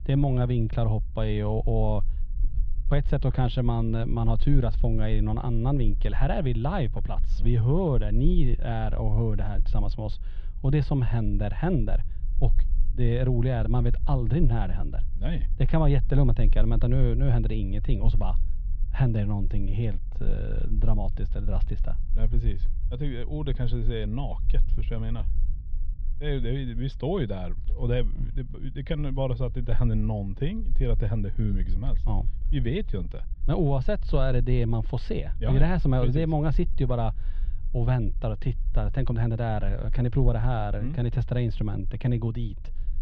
Det är många vinklar att hoppa i och, och på ett sätt då kanske man, man har tur att fånga i någon annan vinkel. Här är vi live på plats. Vi mm. hör det, ni är och hör det här tillsammans med oss. Och det som händer, händer. Och det roliga är, att man vet aldrig när det händer. Nej. Det kan vara jättelumma att tänka, vänta nu, nu händer det ingenting. Och så bara händer det någonting helt eh, dramatiskt eller drastiskt där. Nej precis. Jag tycker, ordet kanske säger naket, förstår jag, vad jag menar? Det, det, vi står ju där och det, det, det kan vara så att det inte händer någonting till att det händer hur mycket som helst. Ja. Vi vet ju inte. Men oavsett så är det det man får se. Ja. Det, är, det är här som många sitter ju bara och väntar och tittar. Tänk om det händer där, kan ni prova det här, mm. kan ni testa det här instrumentet, kan ni gå dit?